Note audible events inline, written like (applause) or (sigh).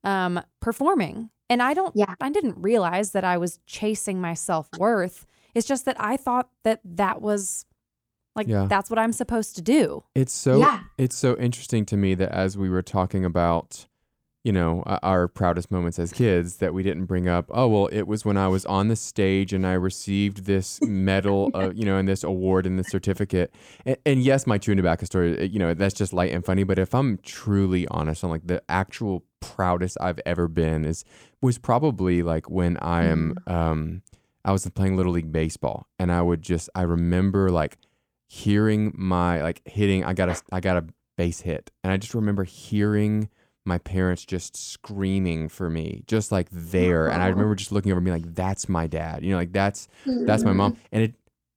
Performing. And I don't, I didn't realize that I was chasing my self worth. It's just that I thought that that was like, that's what I'm supposed to do. It's so, it's so interesting to me that as we were talking about, you know, our proudest moments as kids, (laughs) that we didn't bring up, oh, well, it was when I was on the stage and I received this medal, (laughs) uh, you know, and this award and this certificate. (laughs) And and yes, my chewing tobacco story, you know, that's just light and funny. But if I'm truly honest on like the actual proudest i've ever been is was probably like when i am um i was playing little league baseball and i would just i remember like hearing my like hitting i got a i got a base hit and i just remember hearing my parents just screaming for me just like there and i remember just looking over me like that's my dad you know like that's that's my mom and it,